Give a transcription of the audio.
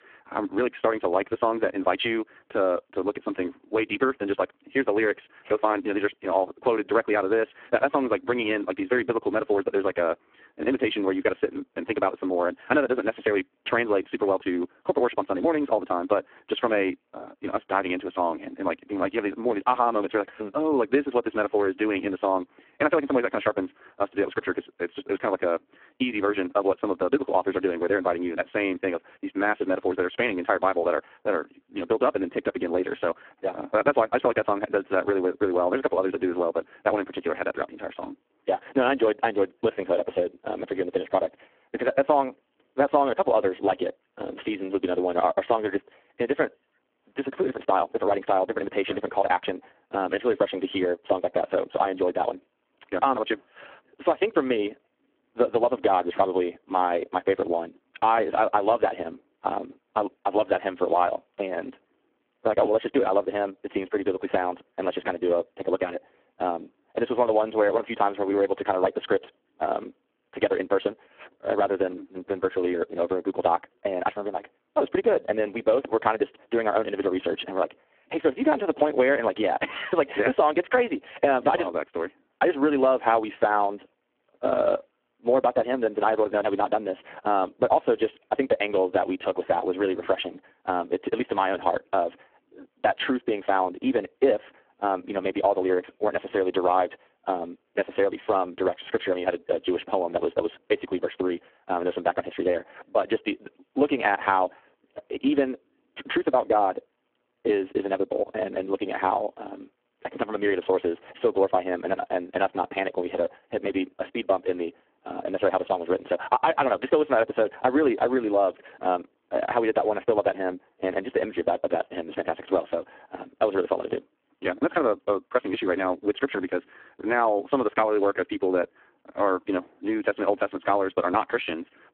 I'm really starting to like the songs that invite you to to look at something way deeper than just like here's the lyrics, go find, you know these are you know all quoted directly out of this. That that song is like bringing in like these very biblical metaphors but there's like a an invitation where you've got to sit and, and think about it some more and I know that doesn't necessarily translate super well to corporate worship on Sunday mornings all the time but just from a uh, you know, us diving into a song and, and like being like, you have these more of these aha moments where you're like, mm. oh, like this is what this metaphor is doing in the song, and I feel like in some ways that kind of sharpens us to do that with scripture because it's just it was kind of like a easy version of what some of the biblical authors are doing where they're inviting you that same thing of these massive metaphors that are spanning the entire Bible that are that are you know built up and then picked up again later, so. Yeah, uh, that's why I just felt like that song does that really, really well. There's a couple others that do as well, but that one in particular had that throughout the entire song. Yeah, no, and I enjoyed I enjoyed listening to that episode um, after hearing the finished product because that that song, that song, and a couple others like it, um, Seasons would be another one, are our, our songs that are just in a different, just a completely different style, different writing style, different invitation, yeah. different call to action. Um, and it's really refreshing to hear songs like that. So, so I enjoyed that one. Yeah. Um, how about you? So I think for me, the, the love of God was probably my, my favorite one. I, I, I love that hymn. Um, I, I've loved that hymn for a while and we're like, Oh, well let's just do it. I love the hymn. It seems pretty biblically sound and let's just yeah. kind of do a, take a look at it. Um, and this was one of the ones where one of the few times where we were able to kind of write the script um, together in person, rather than mm-hmm. than virtually or you know over a Google Doc. And I just remember being like, "Oh, that's pretty good." And then we both were kind of just doing our own individual research, and we're like, "Hey, so have you gotten to the point where?" And we're like, "Yeah." it's like yeah. this song gets crazy, um, it's but got a I just backstory. I just really love how we found uh more about that hymn than than I ever would have known had we not done this um but also just I think the angle that we took with that was really refreshing um it at least to my own heart of that truth being found even if um you know maybe all the lyrics weren't necessarily derived um necessarily from direct scripture I mean you had a a Jewish poem that was that was basically verse three. Um, and there's some background history there, but just the, the looking at how even tr- truth about God is is inevitable, and and looking at how um, I can come from a myriad of sources still glorify Him and and and us not panic when we hit a hit maybe a speed bump in the and uh, necessarily how the song was written. So I, I, I don't know. Just go listen to that episode. I really I really loved. Um, how we did that one i still love that hymn and and just the imagery of that of that hymn is fantastic as well so um, that was a really fun one to do yeah and that's kind of a, a pressing issue right now with scripture because now some of the scholarly work of people that are you know new testament old testament scholars but are not christians